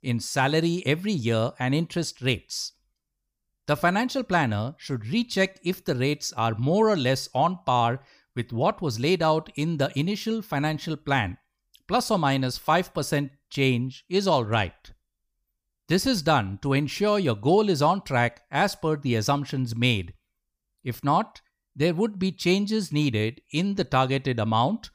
in salary every year, and interest rates. The financial planner should recheck if the rates are more or less on par with what was laid out in the initial financial plan. Plus or minus 5% change is alright. This is done to ensure your goal is on track as per the assumptions made. If not, there would be changes needed in the targeted amount